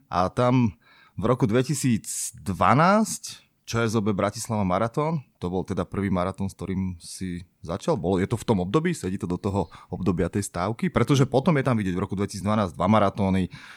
a tam v roku 2012 čo je Bratislava Maratón, to bol teda prvý maratón, s ktorým si začal. Bol, je to v tom období, sedí to do toho obdobia tej stávky, pretože potom je tam vidieť v roku 2012 dva maratóny,